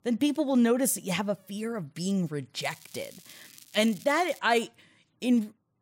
then people will notice that you have a fear of being rejected. And that, I, in,